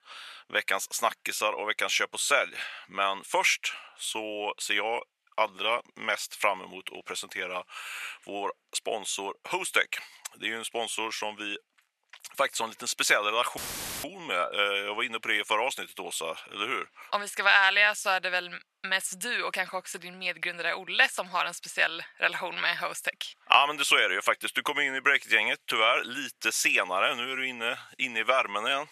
veckans snackisar och veckans köp och sälj. Men först så ser jag allra mest fram emot att presentera vår sponsor Hostek. Det är en sponsor som vi faktiskt har en liten speciell relation med. Jag var inne på det i förra avsnittet, Åsa, eller hur? Om vi ska vara ärliga så är det väl mest du och kanske också din medgrundare Olle som har en speciell relation med Hostech. Ja, men det, så är det ju faktiskt. Du kom in i Breakit-gänget tyvärr lite senare. Nu är du inne, inne i värmen igen.